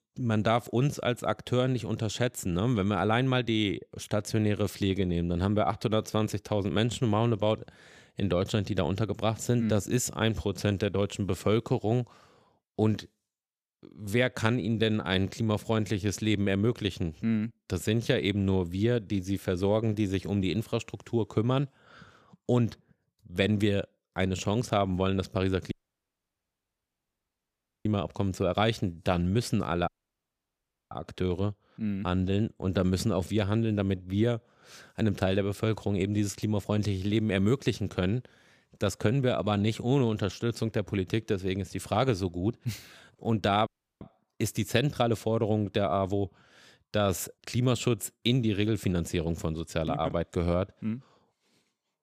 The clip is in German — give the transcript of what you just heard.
man darf uns als Akteur nicht unterschätzen. Ne? Wenn wir allein mal die stationäre Pflege nehmen, dann haben wir 820.000 Menschen, about in Deutschland, die da untergebracht sind. Mhm. Das ist ein Prozent der deutschen Bevölkerung. Und wer kann ihnen denn ein klimafreundliches Leben ermöglichen? Mhm. Das sind ja eben nur wir, die sie versorgen, die sich um die Infrastruktur kümmern. Und wenn wir eine Chance haben wollen, das Pariser Klimaabkommen zu erreichen, dann müssen alle Akteure mm. handeln und dann müssen auch wir handeln, damit wir einem Teil der Bevölkerung eben dieses klimafreundliche Leben ermöglichen können. Das können wir aber nicht ohne Unterstützung der Politik, deswegen ist die Frage so gut. Und da ist die zentrale Forderung der AWO, dass Klimaschutz in die Regelfinanzierung von sozialer okay. Arbeit gehört, mm.